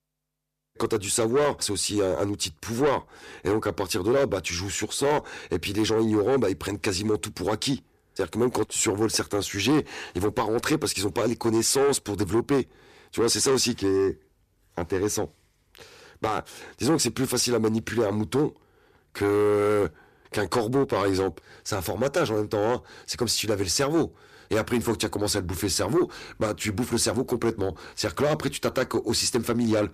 Quand tu as du savoir, c'est aussi un, un outil de pouvoir. Et donc, à partir de là, bah, tu joues sur ça, et puis les gens ignorants, bah, ils prennent quasiment tout pour acquis. C'est-à-dire que même quand tu survoles certains sujets, ils vont pas rentrer parce qu'ils ont pas les connaissances pour développer. Tu vois, c'est ça aussi qui est intéressant. Bah, disons que c'est plus facile à manipuler un mouton que qu'un corbeau par exemple. C'est un formatage en même temps. Hein. C'est comme si tu l'avais le cerveau. Et après, une fois que tu as commencé à te bouffer le cerveau, bah tu bouffes le cerveau complètement. C'est-à-dire que là, après, tu t'attaques au, au système familial.